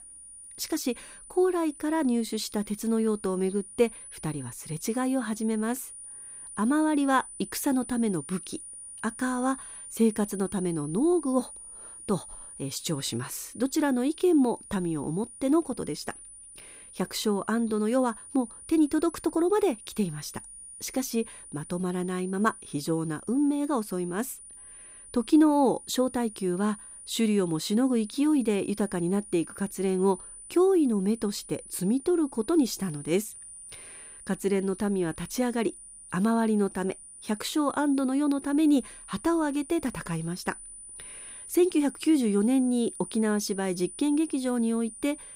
しかし高来から入手した鉄の用途をめぐって二人はすれ違いを始めますあ割は戦のための武器赤は生活のための農具をと主張しますどちらの意見も民を思ってのことでした百姓安堵の世はもう手に届くところまで来ていましたしかしま,とま,らないまままままとらなないい運命が襲います時の王正太宮は首里をもしのぐ勢いで豊かになっていく滑つれんを脅威の目として摘み取ることにしたのです滑つれんの民は立ち上がり甘わりのため百姓安堵の世のために旗を上げて戦いました年に沖縄芝居実験劇場において